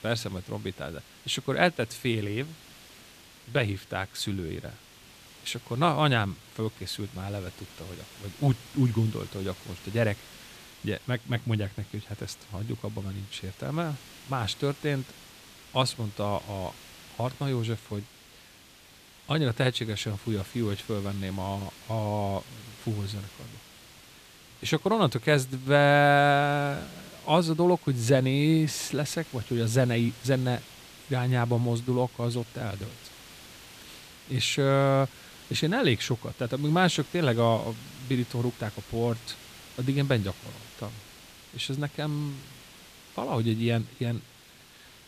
persze, majd trombitázzál. És akkor eltett fél év, és behívták szülőire és akkor na, anyám fölkészült már levet tudta, hogy vagy úgy, úgy, gondolta, hogy akkor most a gyerek, ugye meg, megmondják neki, hogy hát ezt hagyjuk abban, már nincs értelme. Más történt, azt mondta a Hartna József, hogy annyira tehetségesen fúj a fiú, hogy fölvenném a, a zenekarba. És akkor onnantól kezdve az a dolog, hogy zenész leszek, vagy hogy a zenei, zenne irányába mozdulok, az ott eldölt. És, és én elég sokat, tehát amíg mások tényleg a, a biritón rúgták a port, addig én bengyakoroltam. És ez nekem valahogy egy ilyen, ilyen